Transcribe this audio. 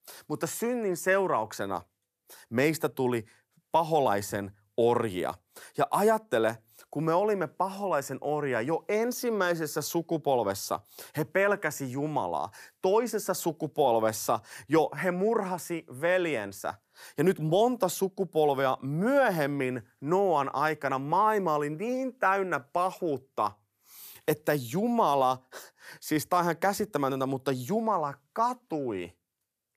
Mutta synnin seurauksena Meistä tuli paholaisen orja. Ja ajattele, kun me olimme paholaisen orja jo ensimmäisessä sukupolvessa, he pelkäsi Jumalaa. Toisessa sukupolvessa jo he murhasi veljensä. Ja nyt monta sukupolvea myöhemmin Noan aikana maailma oli niin täynnä pahuutta, että Jumala, siis tämä on ihan käsittämätöntä, mutta Jumala katui